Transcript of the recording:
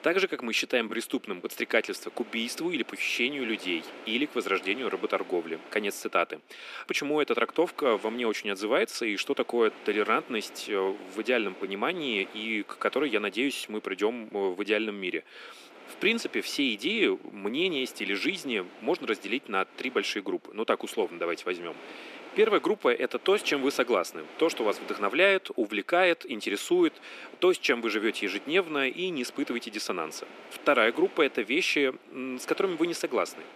Так же, как мы считаем преступным подстрекательство к убийству или похищению людей, или к возрождению работорговли. Конец цитаты. Почему эта трактовка во мне очень отзывается, и что такое толерантность в идеальном понимании, и к которой, я надеюсь, мы придем в идеальном мире? В принципе, все идеи, мнения, стили жизни можно разделить на три большие группы. Ну так, условно, давайте возьмем. Первая группа — это то, с чем вы согласны, то, что вас вдохновляет, увлекает, интересует, то, с чем вы живете ежедневно и не испытываете диссонанса. Вторая группа — это вещи, с которыми вы не согласны,